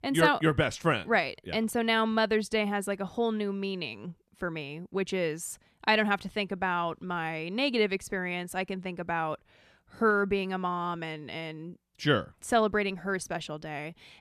And your, so, now, your best friend. Right. Yeah. And so now Mother's Day has like a whole new meaning for me, which is I don't have to think about my negative experience. I can think about her being a mom and, and, Sure. Celebrating her special day,